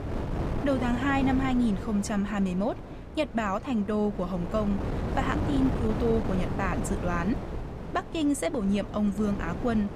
Đầu tháng 2 năm 2021, nhật báo Thành Đô của Hồng Kông và hãng tin Kyoto của Nhật Bản dự đoán Bắc Kinh sẽ bổ nhiệm ông Vương Á Quân,